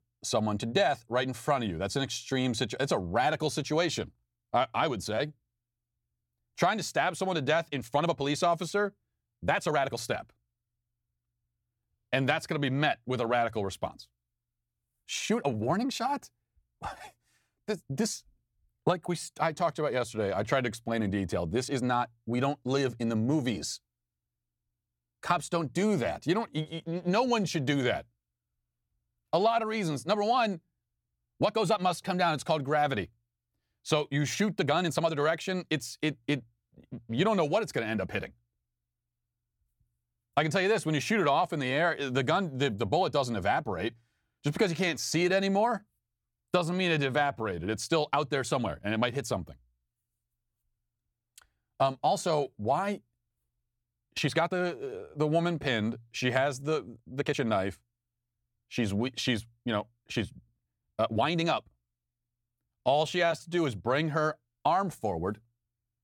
someone to death right in front of you. That's an extreme situation. It's a radical situation, I-, I would say. Trying to stab someone to death in front of a police officer, that's a radical step. And that's going to be met with a radical response. Shoot a warning shot? What? This. this like we I talked about yesterday I tried to explain in detail this is not we don't live in the movies cops don't do that you don't you, you, no one should do that a lot of reasons number 1 what goes up must come down it's called gravity so you shoot the gun in some other direction it's it it you don't know what it's going to end up hitting i can tell you this when you shoot it off in the air the gun the, the bullet doesn't evaporate just because you can't see it anymore doesn't mean it evaporated. It's still out there somewhere, and it might hit something. Um, also, why? She's got the uh, the woman pinned. She has the the kitchen knife. She's she's you know she's uh, winding up. All she has to do is bring her arm forward.